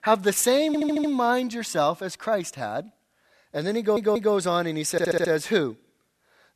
Have the same mind yourself as Christ had. And then he goes on and he says, Who?